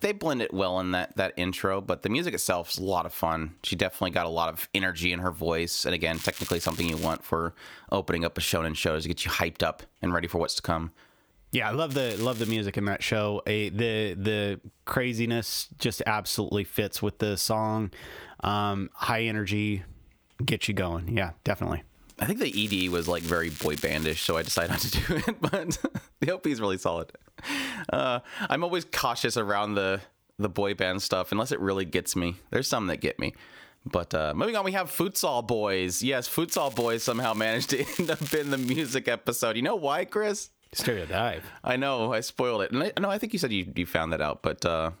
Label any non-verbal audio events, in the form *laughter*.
they blend it well in that that intro but the music itself is a lot of fun she definitely got a lot of energy in her voice and again technically something you want for opening up a shonen show is to get you hyped up and ready for what's to come yeah I love the love the music in that show a the the Craziness just absolutely fits with the song. Um, high energy, get you going. Yeah, definitely. I think the ED was like very boy bandish, so I decided not to do it. But *laughs* the OP is really solid. uh I'm always cautious around the the boy band stuff, unless it really gets me. There's some that get me, but uh, moving on, we have Futsal Boys. Yes, Futsal Boys somehow managed to end up in the music episode. You know why, Chris? Stereo Dive. I know. I spoiled it. And I, no, I think you said you, you found that out, but uh,